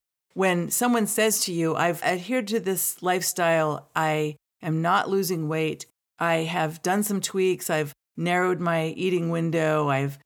When someone says to you, I've adhered to this lifestyle, I am not losing weight, I have done some tweaks, I've narrowed my eating window, I've